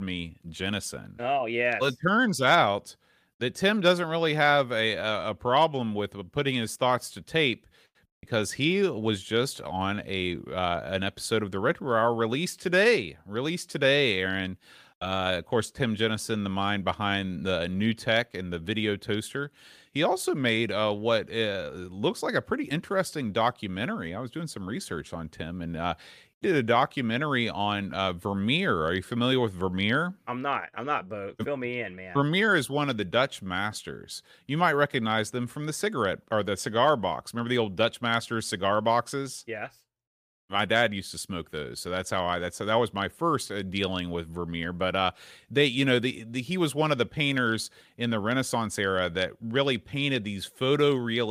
me, Jennison. Oh, yeah. Well, it turns out that Tim doesn't really have a, a, a problem with putting his thoughts to tape. Because he was just on a uh, an episode of The Retro Hour released today. Released today, Aaron. Uh, of course, Tim Jennison, the mind behind the new tech and the video toaster. He also made uh, what uh, looks like a pretty interesting documentary. I was doing some research on Tim. And he... Uh, did a documentary on uh, Vermeer. Are you familiar with Vermeer? I'm not. I'm not, but fill me in, man. Vermeer is one of the Dutch masters. You might recognize them from the cigarette or the cigar box. Remember the old Dutch Masters cigar boxes? Yes. My dad used to smoke those. So that's how I that's so that was my first uh, dealing with Vermeer, but uh they you know the, the he was one of the painters in the Renaissance era that really painted these